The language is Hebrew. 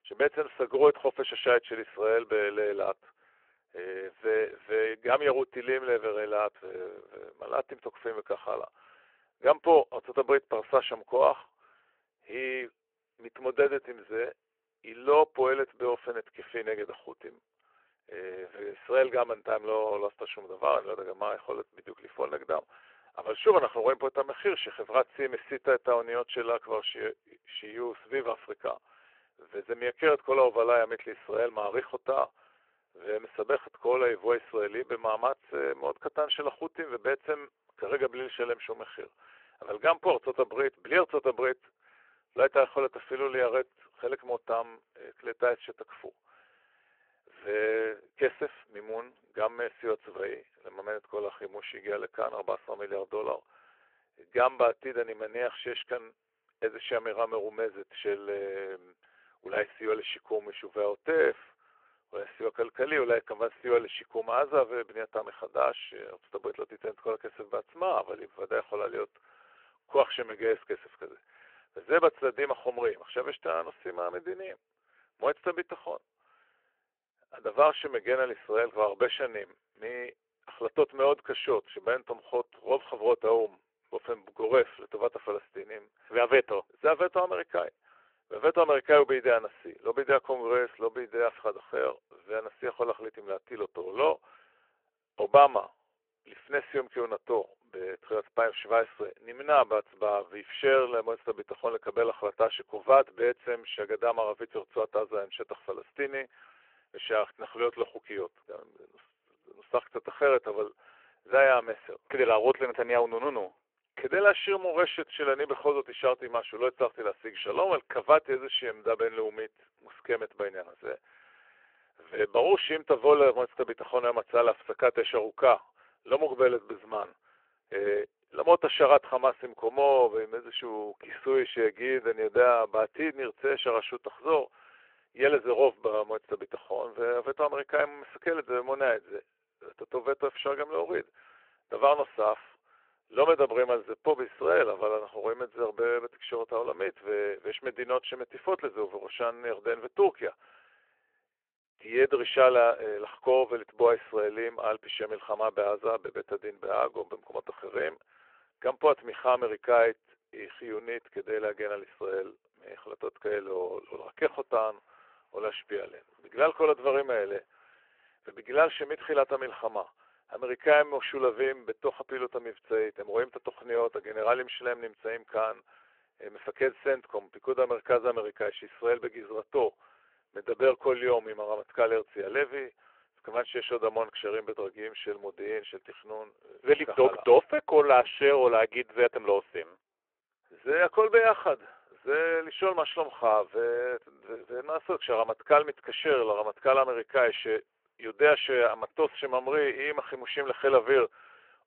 שבעצם סגרו את חופש השיט של ישראל באלי ו- וגם ירו טילים לעבר אילת, ומל"תים תוקפים וכך הלאה. גם פה, ארה״ב פרסה שם כוח, היא מתמודדת עם זה, היא לא פועלת באופן התקפי נגד החות'ים, וישראל גם בינתיים לא, לא עשתה שום דבר, אני לא יודע גם מה היכולת בדיוק לפעול נגדם, אבל שוב, אנחנו רואים פה את המחיר, שחברת סים הסיטה את האוניות שלה כבר ש... שיהיו סביב אפריקה, וזה מייקר את כל ההובלה הימית לישראל, מעריך אותה. ומסבך את כל היבוא הישראלי במאמץ מאוד קטן של החות'ים, ובעצם כרגע בלי לשלם שום מחיר. אבל גם פה, ארצות הברית, בלי ארצות הברית, לא הייתה יכולת אפילו ליירט חלק מאותם כלי טיס שתקפו. וכסף, מימון, גם סיוע צבאי, לממן את כל החימוש שהגיע לכאן, 14 מיליארד דולר. גם בעתיד אני מניח שיש כאן איזושהי אמירה מרומזת של אולי סיוע לשיקום יישובי העוטף. אולי סיוע כלכלי, אולי כמובן סיוע לשיקום עזה ובנייתה מחדש, שארה״ב לא תיתן את כל הכסף בעצמה, אבל היא בוודאי יכולה להיות כוח שמגייס כסף כזה. וזה בצדדים החומריים. עכשיו יש את הנושאים המדיניים. מועצת הביטחון, הדבר שמגן על ישראל כבר הרבה שנים, מהחלטות מאוד קשות שבהן תומכות רוב חברות האו"ם, באופן גורף, לטובת הפלסטינים, והויתו. זה הווטו האמריקאי. והבטו האמריקאי הוא בידי הנשיא, לא בידי הקונגרס, לא בידי אף אחד אחר, והנשיא יכול להחליט אם להטיל אותו או לא. אובמה, לפני סיום כהונתו, בתחילת 2017, נמנע בהצבעה, ואפשר למועצת הביטחון לקבל החלטה שקובעת בעצם שהגדה המערבית ורצועת עזה הן שטח פלסטיני, ושההתנחלויות לא חוקיות. זה נוסח קצת אחרת, אבל זה היה המסר. כדי להראות לנתניהו נו נו נו. כדי להשאיר מורשת של אני בכל זאת אישרתי משהו, לא הצלחתי להשיג שלום, אבל קבעתי איזושהי עמדה בינלאומית מוסכמת בעניין הזה. וברור שאם תבוא למועצת הביטחון היום הצעה להפסקת אש ארוכה, לא מוגבלת בזמן, אה, למרות השארת חמאס עם קומו ועם איזשהו כיסוי שיגיד, אני יודע, בעתיד נרצה שהרשות תחזור, יהיה לזה רוב במועצת הביטחון, והווטו האמריקאי מסכל את זה ומונע את זה. את אותו וטו אפשר גם להוריד. דבר נוסף, לא מדברים על זה פה בישראל, אבל אנחנו רואים את זה הרבה בתקשורת העולמית, ו- ויש מדינות שמטיפות לזה, ובראשן ירדן וטורקיה. תהיה דרישה לחקור ולטבוע ישראלים על פשעי מלחמה בעזה, בבית הדין בהאג או במקומות אחרים. גם פה התמיכה האמריקאית היא חיונית כדי להגן על ישראל מהחלטות כאלו, או, או לרכך אותן, או להשפיע עליהן. בגלל כל הדברים האלה, ובגלל שמתחילת המלחמה, האמריקאים משולבים בתוך הפעילות המבצעית, הם רואים את התוכניות, הגנרלים שלהם נמצאים כאן. מפקד סנטקום, פיקוד המרכז האמריקאי, שישראל בגזרתו, מדבר כל יום עם הרמטכ״ל הרצי הלוי, וכמובן שיש עוד המון קשרים בדרגים של מודיעין, של תכנון, זה לבדוק הלאה. דופק, או לאשר, או להגיד, זה אתם לא עושים? זה הכל ביחד. זה לשאול מה שלומך, ו- ו- ו- ואין מה לעשות, כשהרמטכ״ל מתקשר לרמטכ״ל האמריקאי, ש... יודע שהמטוס שממריא, אם החימושים לחיל אוויר